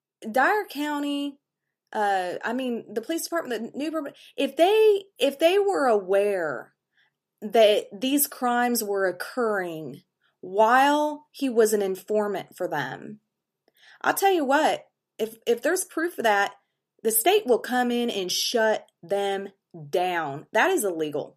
Dyer County. Uh, I mean, the police department, the new department, If they, if they were aware that these crimes were occurring while he was an informant for them, I'll tell you what. If, if there's proof of that, the state will come in and shut them down. That is illegal.